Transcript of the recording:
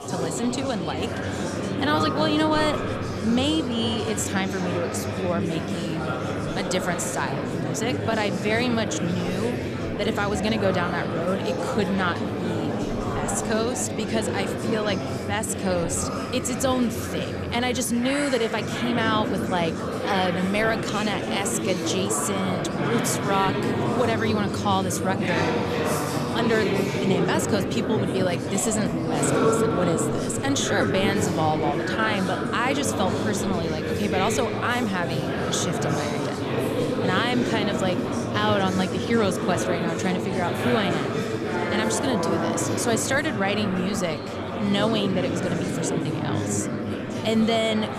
to listen to and like. And I was like, well, you know what? Maybe it's time for me to explore making a different style of music. But I very much knew that if I was going to go down that road, it could not be Best Coast because I feel like. Best Coast, it's its own thing. And I just knew that if I came out with like an Americana esque adjacent roots rock, whatever you want to call this record, under the name Best Coast, people would be like, this isn't Best Coast. Like, what is this? And sure, bands evolve all the time, but I just felt personally like, okay, but also I'm having a shift in my identity. And I'm kind of like out on like the hero's quest right now, trying to figure out who I am. And I'm just going to do this. So I started writing music knowing that it was gonna be for something else. And then